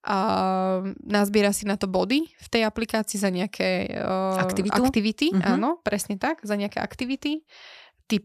a nazbiera si na to body v tej aplikácii za nejaké... Uh, aktivity. Uh-huh. Áno, presne tak, za nejaké aktivity.